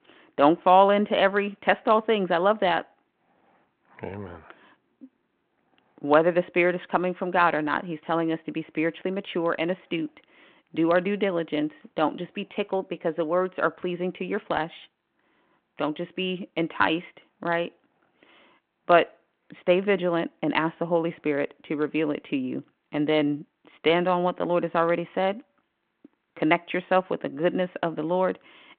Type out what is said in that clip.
Don't fall into every test all things. I love that. Amen. Whether the Spirit is coming from God or not, He's telling us to be spiritually mature and astute. Do our due diligence. Don't just be tickled because the words are pleasing to your flesh. Don't just be enticed, right? But stay vigilant and ask the Holy Spirit to reveal it to you. And then stand on what the Lord has already said. Connect yourself with the goodness of the Lord